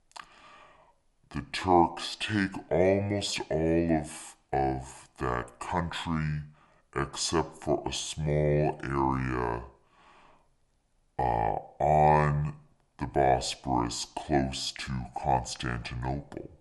The Turks take almost all of, of that country except for a small area uh, on the Bosporus close to Constantinople.